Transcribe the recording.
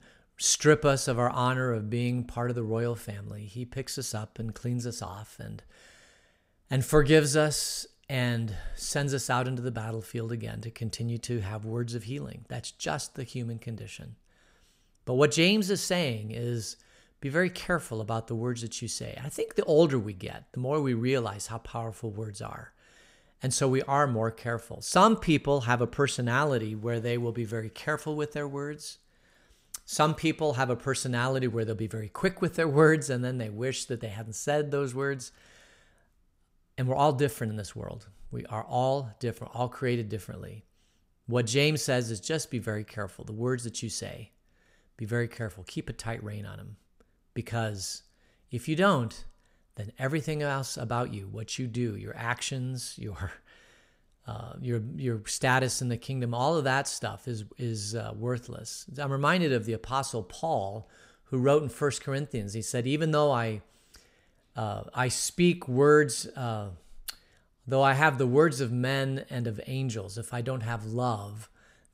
strip us of our honor of being part of the royal family he picks us up and cleans us off and and forgives us and sends us out into the battlefield again to continue to have words of healing that's just the human condition but what james is saying is be very careful about the words that you say i think the older we get the more we realize how powerful words are and so we are more careful some people have a personality where they will be very careful with their words some people have a personality where they'll be very quick with their words and then they wish that they hadn't said those words. And we're all different in this world. We are all different, all created differently. What James says is just be very careful. The words that you say, be very careful. Keep a tight rein on them. Because if you don't, then everything else about you, what you do, your actions, your uh, your your status in the kingdom, all of that stuff is is uh, worthless. I'm reminded of the Apostle Paul, who wrote in 1 Corinthians. He said, "Even though I, uh, I speak words, uh, though I have the words of men and of angels, if I don't have love,